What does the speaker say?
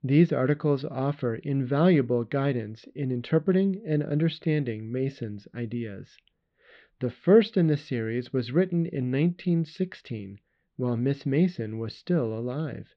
These articles offer invaluable guidance in interpreting and understanding Mason's ideas. The first in the series was written in 1916. While Miss Mason was still alive,